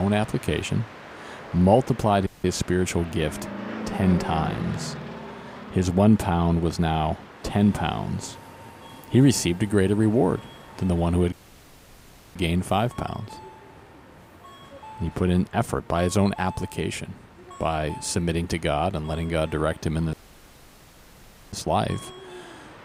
application, multiplied his spiritual gift ten times. His one pound was now ten pounds. He received a greater reward than the one who had gained five pounds. He put in effort by his own application, by submitting to God and letting God direct him in this life.